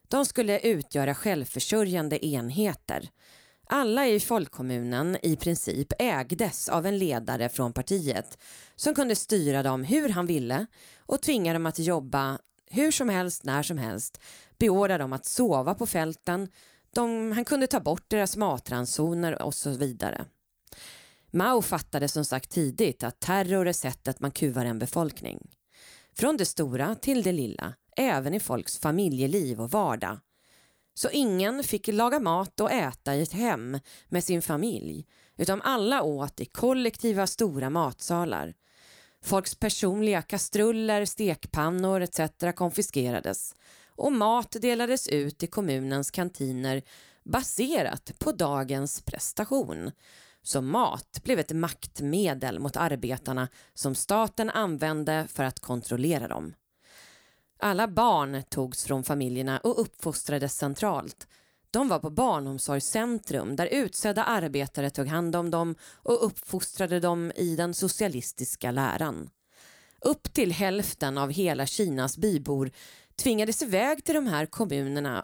De skulle utgöra självförsörjande enheter. Alla i folkkommunen i princip ägdes av en ledare från partiet som kunde styra dem hur han ville och tvinga dem att jobba hur som helst, när som helst, beordrade de att sova på fälten, de, han kunde ta bort deras matransoner och så vidare. Mao fattade som sagt tidigt att terror är sättet man kuvar en befolkning. Från det stora till det lilla, även i folks familjeliv och vardag. Så ingen fick laga mat och äta i ett hem med sin familj, utan alla åt i kollektiva stora matsalar folks personliga kastruller, stekpannor etc. konfiskerades och mat delades ut i kommunens kantiner baserat på dagens prestation. Så mat blev ett maktmedel mot arbetarna som staten använde för att kontrollera dem. Alla barn togs från familjerna och uppfostrades centralt de var på barnomsorgscentrum där utsedda arbetare tog hand om dem och uppfostrade dem i den socialistiska läran. Upp till hälften av hela Kinas bybor tvingades iväg till de här kommunerna